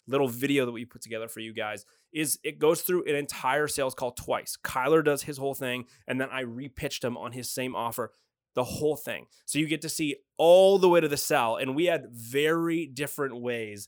little video that we put together for you guys is it goes through an entire sales call twice. Kyler does his whole thing, and then I repitched him on his same offer, the whole thing. So you get to see all the way to the sell, and we had very different ways.